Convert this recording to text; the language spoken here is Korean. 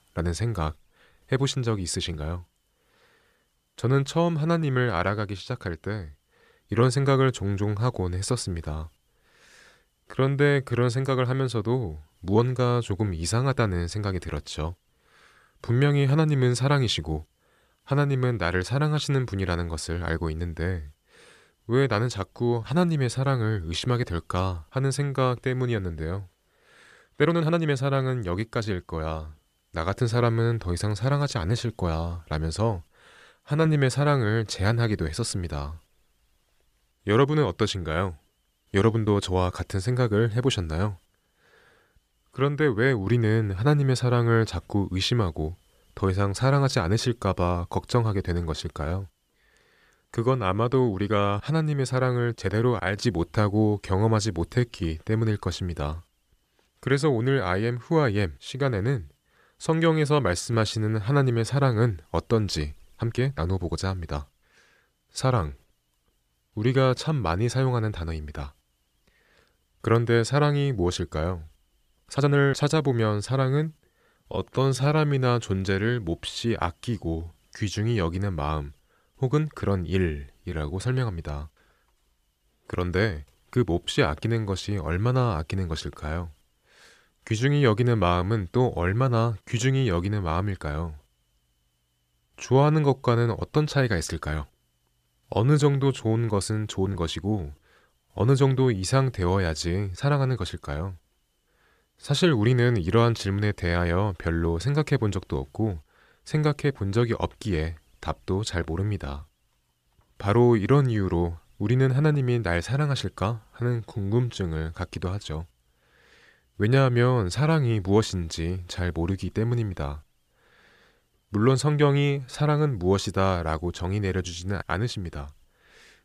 생각 해 보신 적이 있으신가요? 저는 처음 하나님을 알아가기 시작할 때 이런 생각을 종종 하곤 했었습니다. 그런데 그런 생각을 하면서도 무언가 조금 이상하다는 생각이 들었죠. 분명히 하나님은 사랑이시고 하나님은 나를 사랑하시는 분이라는 것을 알고 있는데 왜 나는 자꾸 하나님의 사랑을 의심하게 될까 하는 생각 때문이었는데요. 때로는 하나님의 사랑은 여기까지일 거야. 나 같은 사람은 더 이상 사랑하지 않으실 거야. 라면서 하나님의 사랑을 제안하기도 했었습니다. 여러분은 어떠신가요? 여러분도 저와 같은 생각을 해보셨나요? 그런데 왜 우리는 하나님의 사랑을 자꾸 의심하고 더 이상 사랑하지 않으실까 봐 걱정하게 되는 것일까요? 그건 아마도 우리가 하나님의 사랑을 제대로 알지 못하고 경험하지 못했기 때문일 것입니다. 그래서 오늘 im 후im 시간에는 성경에서 말씀하시는 하나님의 사랑은 어떤지 함께 나누어 보고자 합니다. 사랑 우리가 참 많이 사용하는 단어입니다. 그런데 사랑이 무엇일까요? 사전을 찾아보면 사랑은 어떤 사람이나 존재를 몹시 아끼고 귀중히 여기는 마음 혹은 그런 일이라고 설명합니다. 그런데 그 몹시 아끼는 것이 얼마나 아끼는 것일까요? 귀중히 여기는 마음은 또 얼마나 귀중히 여기는 마음일까요? 좋아하는 것과는 어떤 차이가 있을까요? 어느 정도 좋은 것은 좋은 것이고, 어느 정도 이상 되어야지 사랑하는 것일까요? 사실 우리는 이러한 질문에 대하여 별로 생각해 본 적도 없고, 생각해 본 적이 없기에 답도 잘 모릅니다. 바로 이런 이유로 우리는 하나님이 날 사랑하실까? 하는 궁금증을 갖기도 하죠. 왜냐하면 사랑이 무엇인지 잘 모르기 때문입니다. 물론 성경이 사랑은 무엇이다 라고 정의 내려주지는 않으십니다.